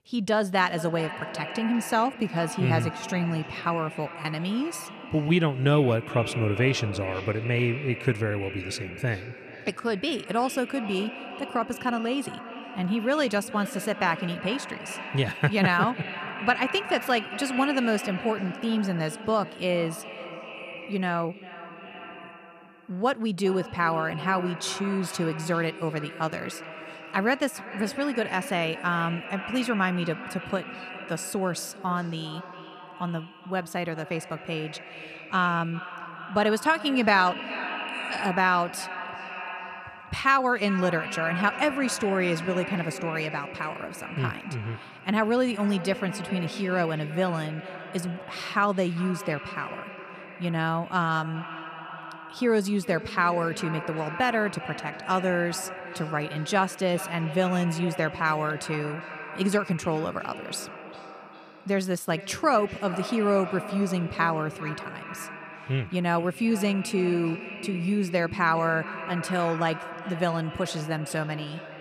he does that as a way of protecting himself because he mm-hmm. has extremely powerful enemies. But we don't know what Krupp's motivations are, but it may it could very well be the same thing. It could be. It also could be that Krupp is kind of lazy and he really just wants to sit back and eat pastries. Yeah. You know? but I think that's like just one of the most important themes in this book is you know what we do with power and how we choose to exert it over the others. I read this this really good essay, um, and please remind me to, to put the source on the on the website or the Facebook page. Um, but it was talking about about power in literature and how every story is really kind of a story about power of some kind. Mm-hmm. And how really the only difference between a hero and a villain is how they use their power. you know? Um, heroes use their power to make the world better, to protect others. To right injustice and villains use their power to exert control over others. There's this like trope of the hero refusing power three times, mm. you know, refusing to to use their power until like the villain pushes them so many